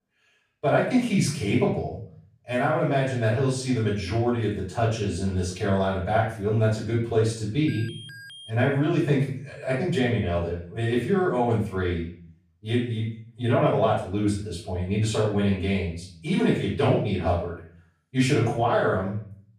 But I think he's capable. And I would imagine that he'll see the majority of the touches in this Carolina backfield. And that's a good place to be. And I really think, I think Jamie nailed it. If you're 0 you, 3, you you don't have a lot to lose at this point. You need to start winning games. Even if you don't need Hubbard, you should acquire him.